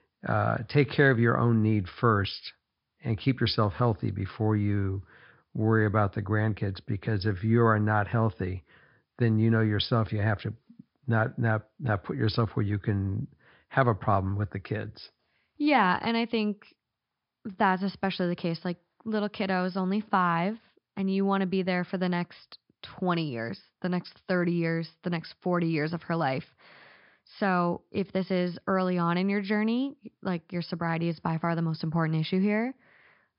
take care of your own need first and keep yourself healthy before you worry about the grandkids because if you are not healthy then you know yourself you have to not not not put yourself where you can have a problem with the kids. Yeah, and I think that's especially the case. Like little kiddo is only five, and you want to be there for the next. 20 years the next 30 years the next 40 years of her life so if this is early on in your journey like your sobriety is by far the most important issue here